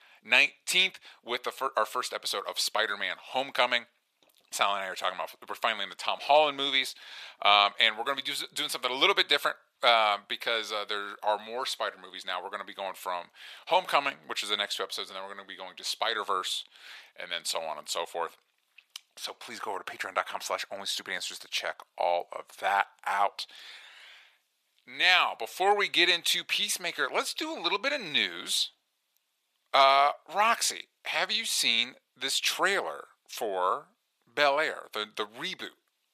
19th, with the fir- our first episode of Spider Man Homecoming. Sal and I are talking about f- we're finally in the Tom Holland movies, um, and we're going to be do- doing something a little bit different uh, because uh, there are more Spider movies now. We're going to be going from Homecoming, which is the next two episodes, and then we're going to be going to Spider Verse, and then so on and so forth. So please go over to Patreon.com/slash OnlyStupidAnswers to check all of that out. Now, before we get into Peacemaker, let's do a little bit of news. Uh, Roxy, have you seen this trailer for Bel Air, the, the reboot